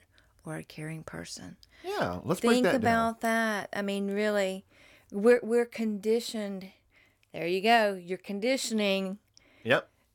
or a caring person. yeah, let's think break that about down. that. i mean, really, we're, we're conditioned. there you go. you're conditioning. yep